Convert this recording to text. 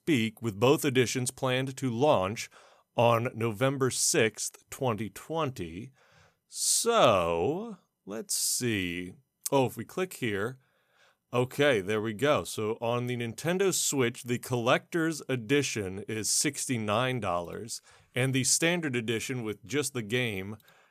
with both editions planned to launch on november 6th 2020 so let's see oh if we click here okay there we go so on the nintendo switch the collector's edition is $69 and the standard edition with just the game